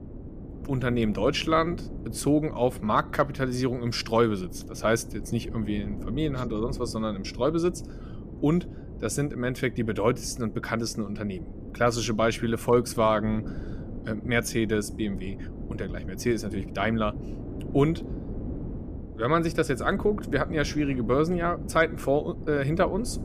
Unternehmen Deutschland bezogen auf Marktkapitalisierung im Streubesitz das heißt jetzt nicht irgendwie in Familienhand oder sonst was sondern im Streubesitz und das sind im Endeffekt die bedeutendsten und bekanntesten Unternehmen. Klassische Beispiele: Volkswagen, Mercedes, BMW und dergleichen. Mercedes natürlich Daimler. Und wenn man sich das jetzt anguckt, wir hatten ja schwierige Börsenjahre Zeiten äh, hinter uns